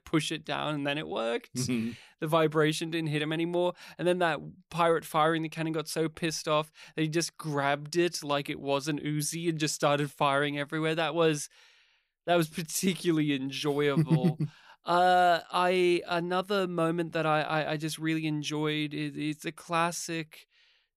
push it down, and then it worked. Mm-hmm. The vibration didn't hit him anymore. And then that pirate firing the cannon got so pissed off that he just grabbed it like it was an Uzi and just started firing everywhere. That was. That was particularly enjoyable. uh, I Another moment that I, I, I just really enjoyed is it, a classic